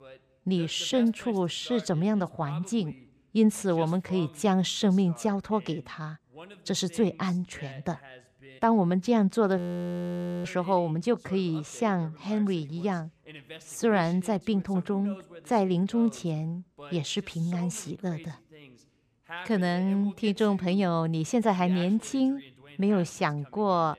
你身处是怎么样的环境。因此，我们可以将生命交托给他，这是最安全的。当我们这样做的时候，我们就可以像 Henry 一样，虽然在病痛中。在临终前也是平安喜乐的。可能听众朋友你现在还年轻，没有想过